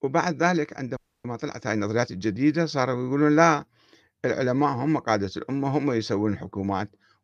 وبعد ذلك عندما طلعت هذه النظريات الجديدة صاروا يقولون لا العلماء هم قادة الأمة هم يسوون حكومات